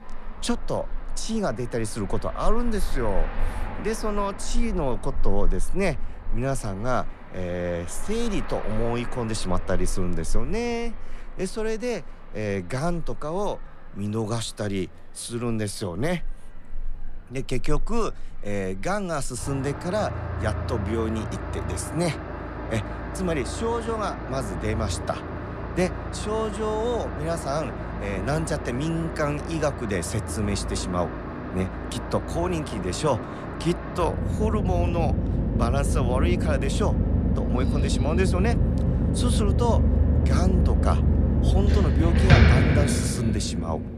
ちょっと地位が出たりすることあるんですよ。で、その地位のことをですね、皆さんが、えー、生理と思い込んでしまったりするんですよね。でそれで、が、え、ん、ー、とかを見逃したりするんですよね。で、結局、が、え、ん、ー、が進んでから、やっと病院に行ってですね。え、つまり、症状がまず出ました。で、症状を皆さん、えー、なんちゃって民間医学で説明してしまう。ね、きっと、高人気でしょう。きっと、ホルモンの、バランスは悪いいからでででししょううと思い込んでしまうんますよね。そうするとがんとかでしまう